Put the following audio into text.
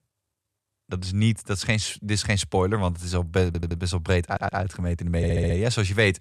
Dat is niet, dat is geen, dit is geen spoiler, want het is al best wel breed uitgemeten in de media. Zoals je weet,